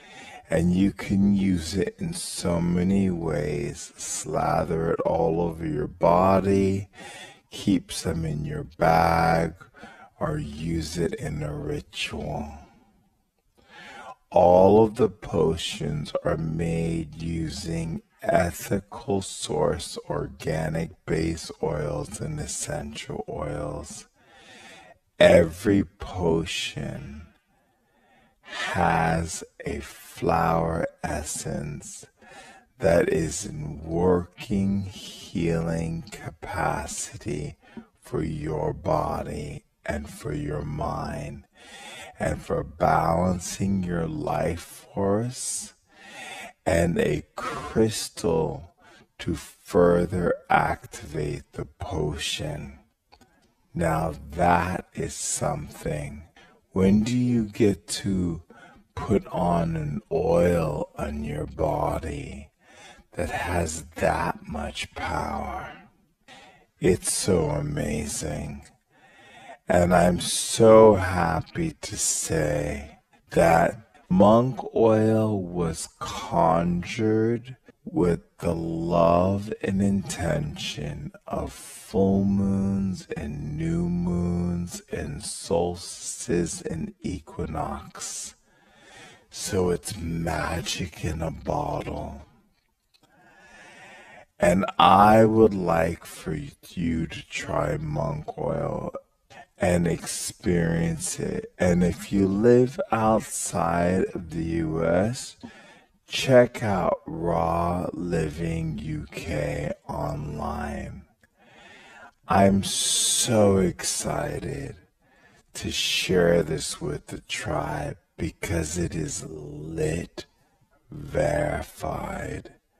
And you can use it in so many ways slather it all over your body, keep some in your bag, or use it in a ritual. All of the potions are made using ethical source organic base oils and essential oils. Every potion has a flower essence that is in working healing capacity for your body and for your mind and for balancing your life force and a crystal to further activate the potion. Now that is something. When do you get to put on an oil on your body that has that much power? It's so amazing and I'm so happy to say that monk oil was conjured with the love and intention of full moons and new moons and solstices and equinox. So it's magic in a bottle. And I would like for you to try monk oil and experience it. And if you live outside of the US, check out Raw Living UK online. I'm so excited to share this with the tribe because it is lit verified.